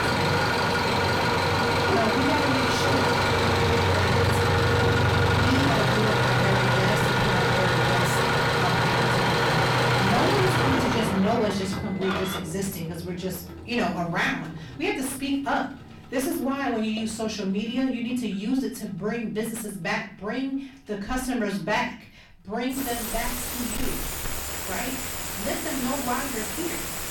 today because we gotta, you know, we gotta make sure that we are doing our very best to put our very best out there into the world. No one is going to just know us just from we're just existing because we're just, you know, around. We have to speak up. This is why when you use social media, you need to use it to bring businesses back, bring the customers back, bring them back to you, right? Let them know why you're here.